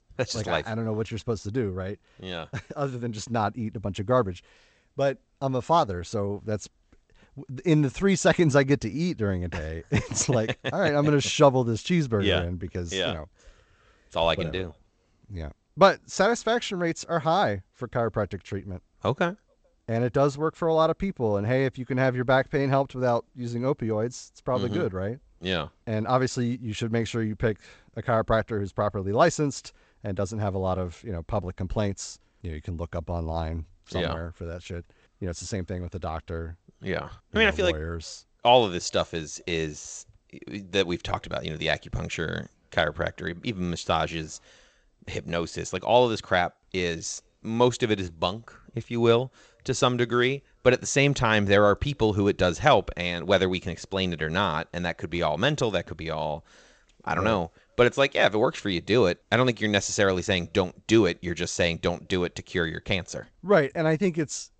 like just life. I, I don't know what you're supposed to do, right? Yeah. other than just not eat a bunch of garbage, but I'm a father, so that's in the three seconds I get to eat during a day, it's like all right, I'm going to shovel this cheeseburger yeah. in because yeah. you know it's all I can whatever. do. Yeah. But satisfaction rates are high for chiropractic treatment. Okay and it does work for a lot of people and hey if you can have your back pain helped without using opioids it's probably mm-hmm. good right yeah and obviously you should make sure you pick a chiropractor who's properly licensed and doesn't have a lot of you know public complaints you, know, you can look up online somewhere yeah. for that shit you know it's the same thing with the doctor yeah you i mean know, i feel warriors. like all of this stuff is, is is that we've talked about you know the acupuncture chiropractor, even massages hypnosis like all of this crap is most of it is bunk if you will to some degree but at the same time there are people who it does help and whether we can explain it or not and that could be all mental that could be all I don't yeah. know but it's like yeah if it works for you do it i don't think you're necessarily saying don't do it you're just saying don't do it to cure your cancer right and i think it's